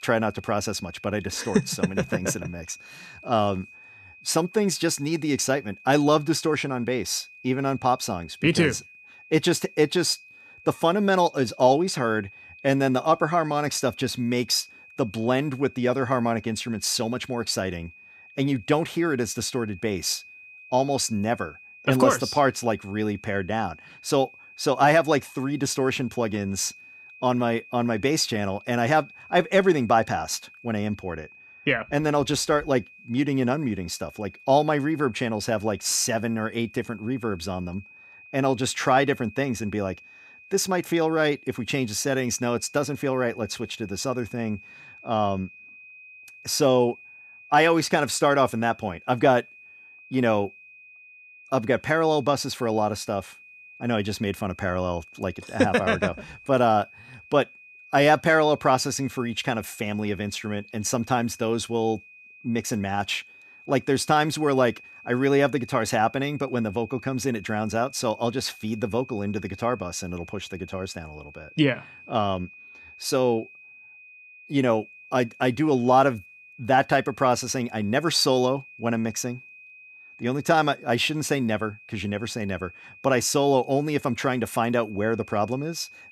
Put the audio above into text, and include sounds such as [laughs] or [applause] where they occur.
try not to process much, but I distort so many [laughs] things in a mix. Um, some things just need the excitement. I love distortion on bass, even on pop songs. Because Me too. It just, it just, the fundamental is always heard. And then the upper harmonic stuff just makes the blend with the other harmonic instruments so much more exciting. And you don't hear it as distorted bass almost never. Unless of the parts like really pared down, so so I have like three distortion plugins on my on my base channel, and I have I have everything bypassed when I import it. Yeah, and then I'll just start like muting and unmuting stuff. Like all my reverb channels have like seven or eight different reverbs on them, and I'll just try different things and be like, this might feel right if we change the settings. No, it doesn't feel right. Let's switch to this other thing. Um, so I always kind of start off in that point. I've got you know i've got parallel buses for a lot of stuff i know i just made fun of parallel like a half hour ago [laughs] but, uh, but i have parallel processing for each kind of family of instrument and sometimes those will mix and match like there's times where like i really have the guitars happening but when the vocal comes in it drowns out so i'll just feed the vocal into the guitar bus and it'll push the guitars down a little bit yeah um, so you know I, I do a lot of that type of processing i never solo when i'm mixing the only time I, I shouldn't say never, because you never say never, but I solo only if I'm trying to find out where the problem is.